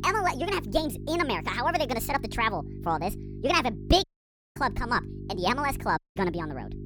MLS. you're gonna have games in America, however they're gonna set up the travel for all this. You're gonna have a big club come up, and the MLS club gonna be on the road.